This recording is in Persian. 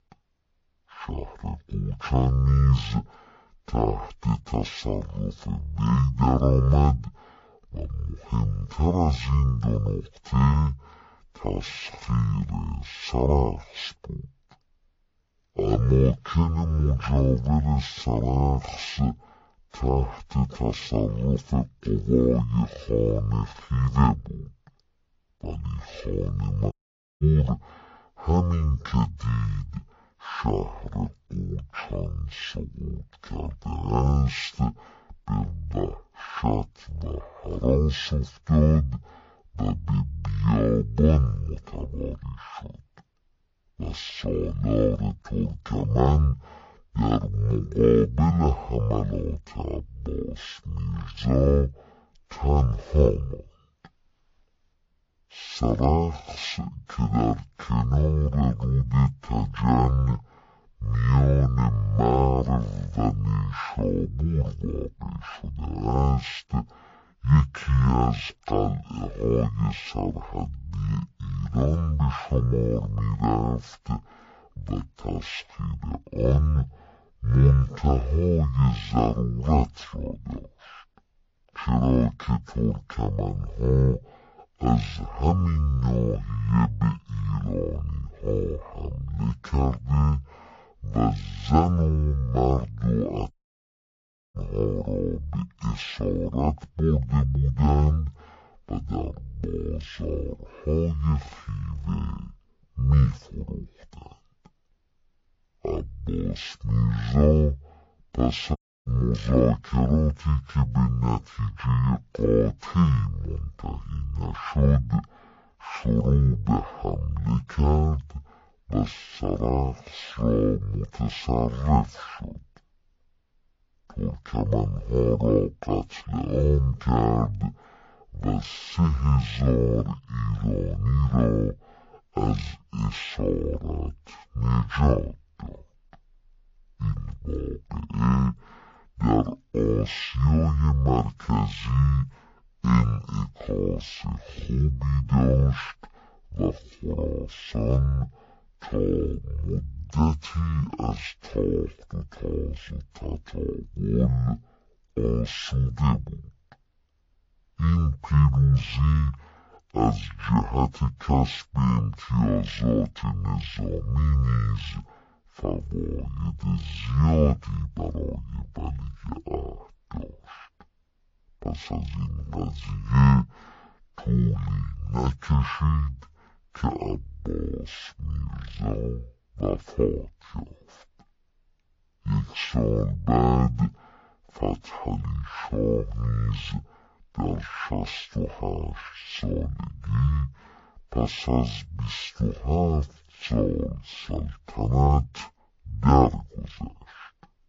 شهر قوچان نیز تحت تصرف وی درآمد و مهمتر از این دو نقطه تسخیر سرخس بود. اماکن مجاور سرخس تحت تصرف قوای خانه خیوه بود ولی خان مذکور همین که دید شهر قوچان سقوط کرده است به وحشت و حراس افتاد و به بیابان متواری شد و سالار ترکمن در مقابل حملات عباس میرزا تنها ماند. سرخس که در کنار رود تجن میان مرو و نیشابور واقع شده است یکی از قلعه های سرحدی ایران به شمار می رفت و تسخیر آن منتهای ضرورت را داشت چرا که ترکمن ها از همین ناحیه به ایرانی ها حمله کرده و زن و مرد و آنها را به اسارت برده بودند و در بازارهای خیوه می فروختند. عباس میرزا پس مذاکراتی که به نتیجه قاطعی منتهی نشد شروع به حمله کرد و سرخص را متصرف شد. ترکمنها را قتل عام کرد و سه هزار ایرانی را از اسارت نجات داد. این واقعه در آسیای مرکزی انعکاس خوبی داشت و خراسان تا مدتی از تاخت و تاز و تطاول آسوده بود. این پیروزی از جهت کسب امتیازات نظامی نیز فواید زیادی برای ولی عهد داشت. پس از این قضیه طولی نکشید که عباس میرزا وفات یافت. یک سال بعد فتحلی شاه نیز در 68 سالگی پس از 27 سال سلطنت درگذشت.